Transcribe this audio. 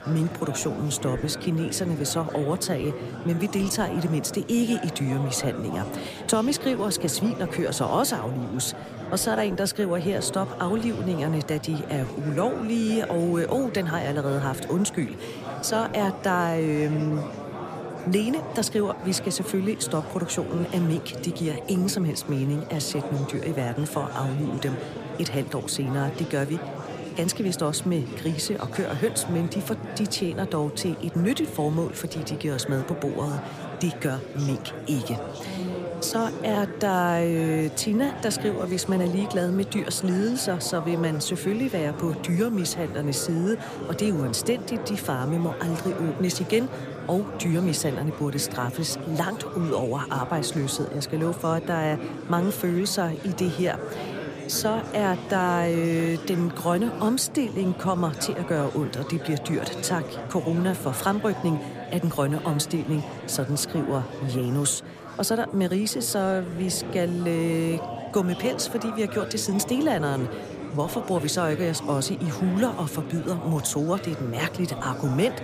minkproduktionen stoppes. Kineserne vil så overtage, men vi deltager i det mindste ikke i dyremishandlinger. Tommy skriver, skal svin og køer så også aflives? Og så er der en, der skriver her, stop aflivningerne, da de er ulovlige, og oh, den har jeg allerede haft undskyld. Så er der øhm, Lene, der skriver, vi skal selvfølgelig stoppe produktionen af mink. Det giver ingen som helst mening at sætte nogle dyr i verden for at aflive dem et halvt år senere. Det gør vi Ganske vist også med grise og køer og høns, men de, for, de tjener dog til et nyttigt formål, fordi de giver os mad på bordet. Det gør mink ikke. Så er der øh, Tina, der skriver, at hvis man er ligeglad med dyrs lidelser, så vil man selvfølgelig være på dyremishandlernes side, og det er uanstændigt. De farme må aldrig åbnes igen, og dyremishandlerne burde straffes langt ud over arbejdsløshed. Jeg skal love for, at der er mange følelser i det her så er der øh, den grønne omstilling kommer til at gøre ondt, og det bliver dyrt. Tak, Corona, for fremrykning af den grønne omstilling, sådan skriver Janus. Og så er der Marise, så vi skal øh, gå med pels, fordi vi har gjort det siden stelanderen. Hvorfor bor vi så ikke også i huler og forbyder motorer? Det er et mærkeligt argument